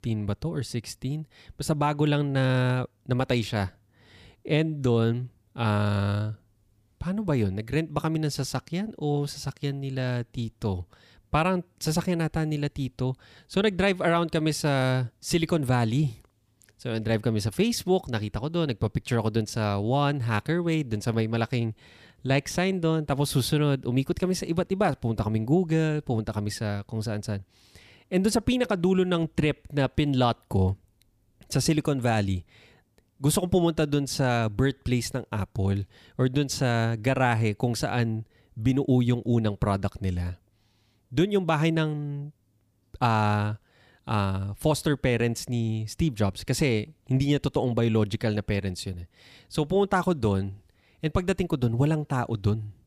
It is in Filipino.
ba to or 16. Basta bago lang na namatay siya. And doon, pano uh, paano ba yon Nag-rent ba kami ng sasakyan o sasakyan nila Tito? Parang sasakyan nata nila Tito. So nag around kami sa Silicon Valley. So nagdrive kami sa Facebook. Nakita ko doon. nagpa-picture ako doon sa One Hacker Way. Doon sa may malaking Like sign doon. Tapos susunod, umikot kami sa iba't iba. Pumunta kami sa Google. Pumunta kami sa kung saan saan. And doon sa pinakadulo ng trip na pinlot ko sa Silicon Valley, gusto kong pumunta doon sa birthplace ng Apple or doon sa garahe kung saan binuo binuuyong unang product nila. Doon yung bahay ng uh, uh, foster parents ni Steve Jobs kasi hindi niya totoong biological na parents yun. So pumunta ako doon And pagdating ko doon, walang tao doon.